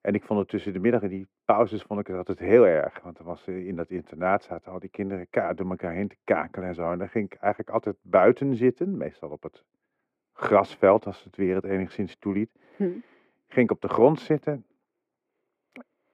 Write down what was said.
En ik vond het tussen de middag en die pauzes vond ik het altijd heel erg. Want er was in dat internaat zaten al die kinderen ka- door elkaar heen te kakelen en zo. En dan ging ik eigenlijk altijd buiten zitten. Meestal op het grasveld als het weer het enigszins toeliet. Mm. Ging ik op de grond zitten.